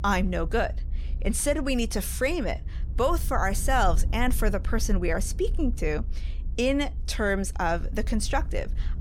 I'm no good. Instead, we need to frame it both for ourselves and for the person we are speaking to. In terms of the constructive,